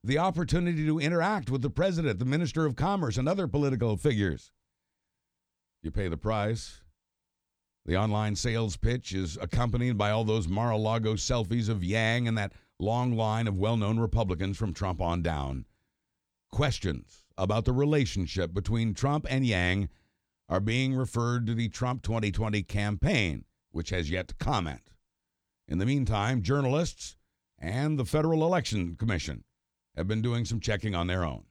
the opportunity to interact with the president, the minister of commerce, and other political figures. You pay the price. The online sales pitch is accompanied by all those Mar a Lago selfies of Yang and that long line of well known Republicans from Trump on down. Questions about the relationship between Trump and Yang are being referred to the Trump 2020 campaign, which has yet to comment. In the meantime, journalists. And the Federal Election Commission have been doing some checking on their own.